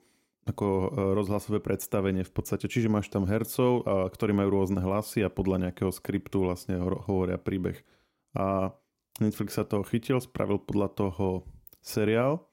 ako rozhlasové predstavenie v podstate. Čiže máš tam hercov, ktorí majú rôzne hlasy a podľa nejakého skriptu vlastne hovoria príbeh. A Netflix sa toho chytil, spravil podľa toho seriál.